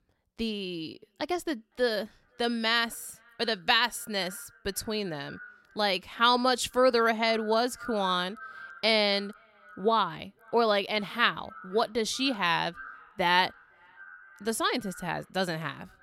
the I guess the the the mass or the vastness between them, like how much further ahead was Kuan, and why or like and how what does she have that the scientist has doesn't have